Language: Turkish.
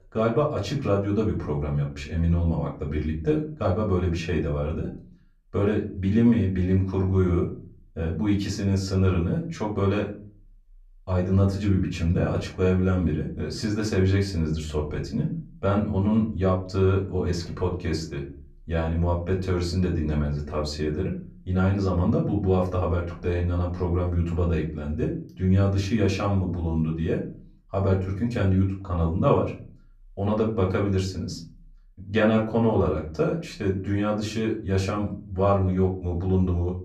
galiba açık radyoda bir program yapmış emin olmamakla birlikte. Galiba böyle bir şey de vardı. Böyle bilimi, bilim kurguyu, bu ikisinin sınırını çok böyle aydınlatıcı bir biçimde açıklayabilen biri. Siz de seveceksinizdir sohbetini. Ben onun yaptığı o eski podcast'i yani muhabbet teorisini de dinlemenizi tavsiye ederim. Yine aynı zamanda bu bu hafta Habertürk'te yayınlanan program YouTube'a da eklendi. Dünya dışı yaşam mı bulundu diye. Habertürk'ün kendi YouTube kanalında var. Ona da bir bakabilirsiniz. Genel konu olarak da işte dünya dışı yaşam var mı, yok mu, bulundu mu,